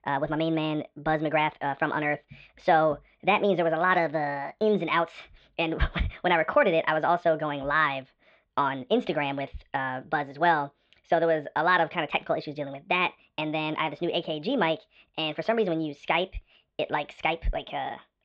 Uh, with my main man Buzz McGrath uh, from Unearth. So that means there was a lot of the uh, ins and outs and when I recorded it I was also going live on Instagram with uh Buzz as well. So there was a lot of kind of technical issues dealing with that and then I have this new AKG mic and for some reason when you use Skype it like Skype like uh,